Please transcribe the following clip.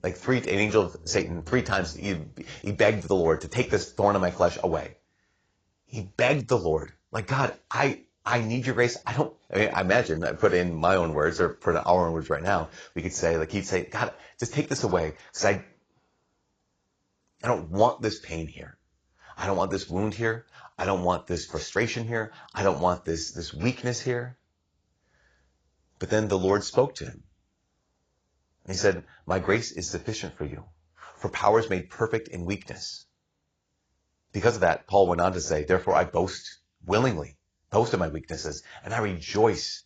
like three an angel of Satan three times. He, he begged the Lord to take this thorn of my flesh away. He begged the Lord, like God, I I need your grace. I don't. I mean, I imagine I put in my own words or put in our own words right now. We could say like he'd say, God, just take this away because I I don't want this pain here. I don't want this wound here. I don't want this frustration here. I don't want this, this weakness here. But then the Lord spoke to him. And he said, my grace is sufficient for you, for power is made perfect in weakness. Because of that, Paul went on to say, therefore I boast willingly, boast of my weaknesses, and I rejoice